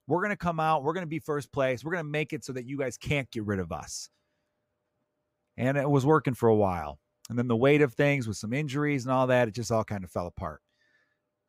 We're going to come out. We're going to be first place. We're going to make it so that you guys can't get rid of us. And it was working for a while. And then the weight of things with some injuries and all that, it just all kind of fell apart.